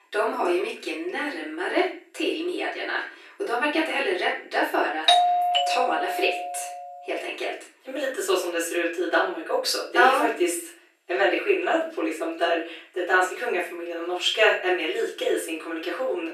de har ju mycket närmare till medierna. Och de verkar inte heller rädda för att tala fritt, helt enkelt. Men lite så som det ser ut i Danmark också. Det är ja. ju faktiskt en väldig skillnad på liksom där den danska kungafamiljen och norska är mer lika i sin kommunikation